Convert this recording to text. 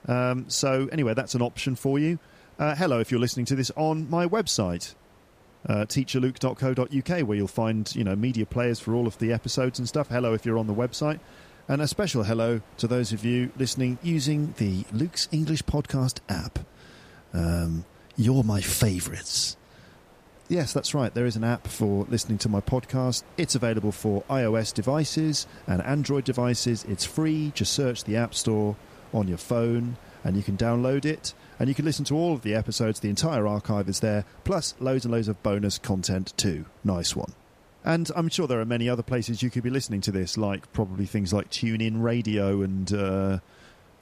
so, anyway, that's an option for you. Uh, hello, if you're listening to this on my website. Uh, TeacherLuke.co.uk, where you'll find you know media players for all of the episodes and stuff. Hello, if you're on the website, and a special hello to those of you listening using the Luke's English Podcast app. Um, you're my favourites. Yes, that's right. There is an app for listening to my podcast. It's available for iOS devices and Android devices. It's free. Just search the App Store on your phone and you can download it. And you can listen to all of the episodes. The entire archive is there, plus loads and loads of bonus content, too. Nice one. And I'm sure there are many other places you could be listening to this, like probably things like TuneIn Radio and uh,